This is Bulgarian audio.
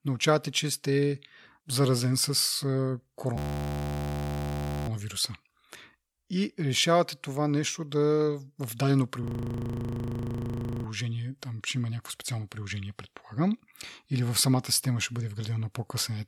научавате, че сте заразен с коронавируса и решавате това нещо да в дадено приложение, там ще има някакво специално приложение, предполагам, или в самата система ще бъде вградено на по-късен